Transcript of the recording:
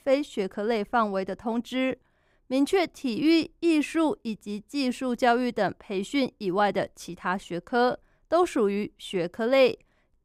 非学科类范围的通知。明确体育、艺术以及技术教育等培训以外的其他学科都属于学科类